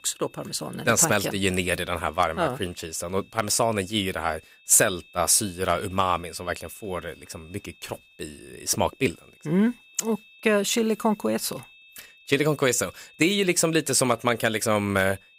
då parmesanen? Den tanken? smälter ju ner i den här varma ja. cream cheesen. och parmesanen ger ju det här sälta, syra, umami som verkligen får liksom mycket kropp i, i smakbilden. Liksom. Mm. Och uh, chili con queso. Chili con queso. det är ju liksom lite som att man kan liksom